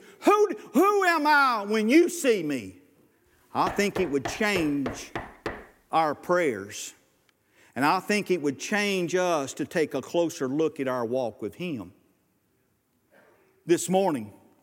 Who, who am I when you see me? I think it would change our prayers. And I think it would change us to take a closer look at our walk with Him this morning.